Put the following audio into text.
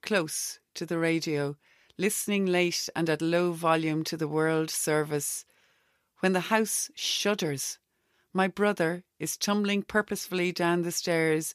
close to the radio listening late and at low volume to the world service when the house shudders my brother is tumbling purposefully down the stairs